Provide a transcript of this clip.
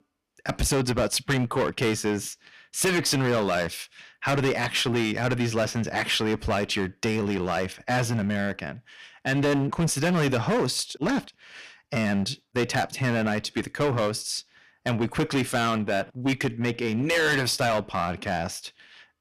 episodes about Supreme Court cases Civics in Real Life how do they actually how do these lessons actually apply to your daily life as an American and then coincidentally the host left and they tapped Hannah and I to be the co-hosts and we quickly found that we could make a narrative style podcast